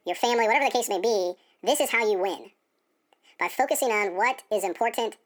your family, whatever the case may be, this is how you win by focusing on what is important